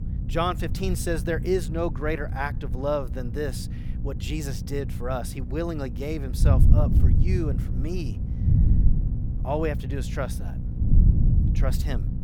John 15 says, There is no greater act of love than this, what Jesus did for us. He willingly gave himself up for you and for me. All we have to do is trust that. Trust him